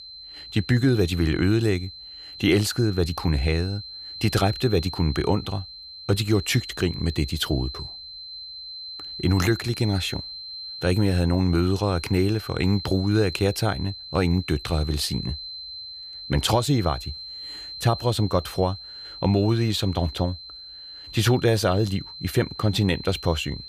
De byggede, hvad de ville ødelægge. De elskede, hvad de kunne have. De dræbte, hvad de kunne beundre. Og de gjorde tygt grin med det, de troede på. En ulykkelig generation, der ikke mere havde nogen mødre at knæle for, ingen brude af kærtegne og ingen døtre at velsigne. Men trods i var de, tabre som Godfroy og modige som Danton, de tog deres eget liv i fem kontinenters påsyn.